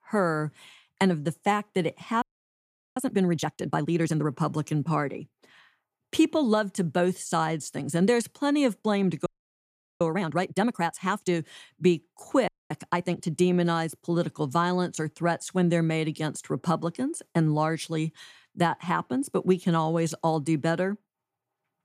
her and of the fact that it hasn't been rejected by leaders in the republican party people love to both sides things and there's plenty of blame to go around right democrats have to be quick i think to demonize political violence or threats when they're made against republicans and largely that happens but we can always all do better